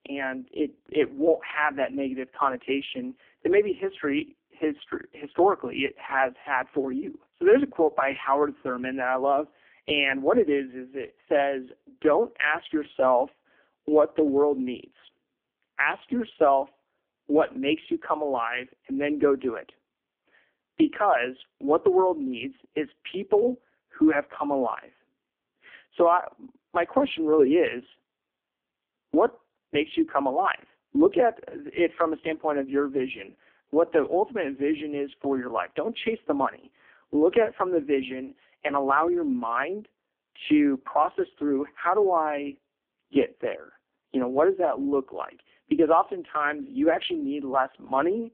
and it it won't have that negative connotation that maybe history, history historically it has had for you so there's a quote by Howard Thurman that I love and what it is is it says don't ask yourself what the world needs ask yourself what makes you come alive and then go do it because what the world needs is people who have come alive so I, my question really is what makes you come alive look at it from a standpoint of your vision what the ultimate vision is for your life don't chase the money look at it from the vision and allow your mind to process through how do i get there you know what does that look like because oftentimes you actually need less money